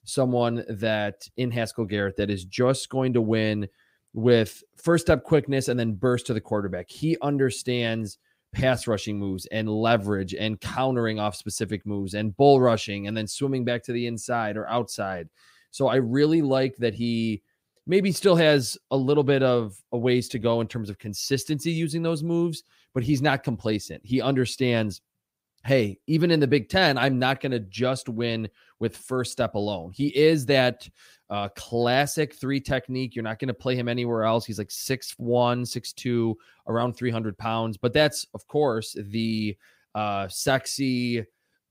someone that in haskell garrett that is just going to win with first step quickness and then burst to the quarterback he understands pass rushing moves and leverage and countering off specific moves and bull rushing and then swimming back to the inside or outside so i really like that he Maybe still has a little bit of a ways to go in terms of consistency using those moves, but he's not complacent. He understands hey, even in the Big Ten, I'm not going to just win with first step alone. He is that uh, classic three technique. You're not going to play him anywhere else. He's like six, one, six, two around 300 pounds. But that's, of course, the uh, sexy